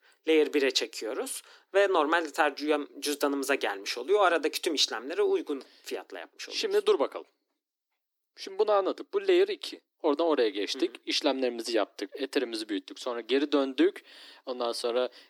Layer 1'e çekiyoruz ve normalde tercih cüzdanımıza gelmiş oluyor. O aradaki tüm işlemleri uygun fiyatla yapmış oluyoruz. Şimdi dur bakalım. Şimdi bunu anladık bu Layer 2. Oradan oraya geçtik, hı hı. işlemlerimizi yaptık, Ether'imizi büyüttük. Sonra geri döndük, ondan sonra